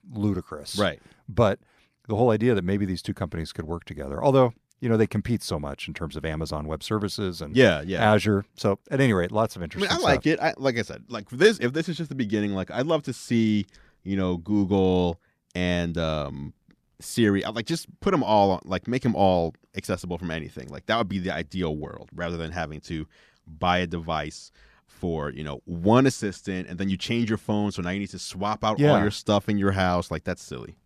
ludicrous. Right. But the whole idea that maybe these two companies could work together, although you know they compete so much in terms of Amazon Web Services and yeah, yeah. Azure. So at any rate, lots of interesting. I, mean, I like stuff. it. I, like I said, like for this. If this is just the beginning, like I'd love to see you know Google and um, Siri. I'd like just put them all, on like make them all accessible from anything. Like that would be the ideal world, rather than having to buy a device for you know one assistant and then you change your phone so now you need to swap out yeah. all your stuff in your house like that's silly